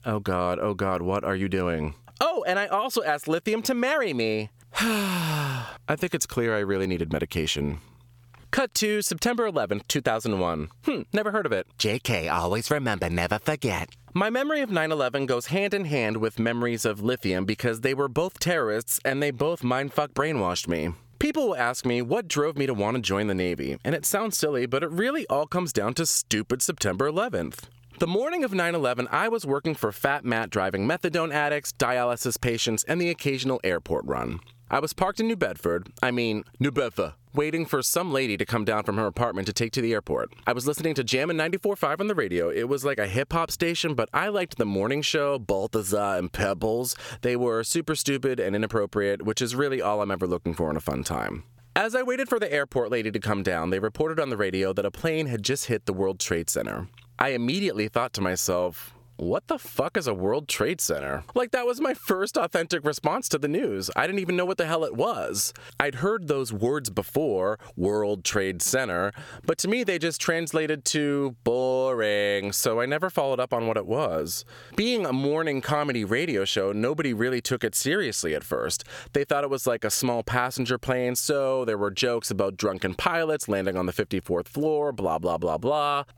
Oh, God, oh, God, what are you doing? Oh, and I also asked Lithium to marry me. I think it's clear I really needed medication. Cut to September 11th, 2001. Hmm, never heard of it. JK always remember, never forget. My memory of 9/11 goes hand in hand with memories of lithium because they were both terrorists and they both mindfuck brainwashed me. People will ask me what drove me to want to join the Navy, and it sounds silly, but it really all comes down to stupid September 11th. The morning of 9/11, I was working for Fat Matt driving Methadone addicts, dialysis patients, and the occasional airport run i was parked in new bedford i mean new bedford waiting for some lady to come down from her apartment to take to the airport i was listening to jammin' 94.5 on the radio it was like a hip-hop station but i liked the morning show baltazar and pebbles they were super stupid and inappropriate which is really all i'm ever looking for in a fun time as i waited for the airport lady to come down they reported on the radio that a plane had just hit the world trade center i immediately thought to myself what the fuck is a World Trade Center? Like, that was my first authentic response to the news. I didn't even know what the hell it was. I'd heard those words before, World Trade Center, but to me, they just translated to boring, so I never followed up on what it was. Being a morning comedy radio show, nobody really took it seriously at first. They thought it was like a small passenger plane, so there were jokes about drunken pilots landing on the 54th floor, blah, blah, blah, blah.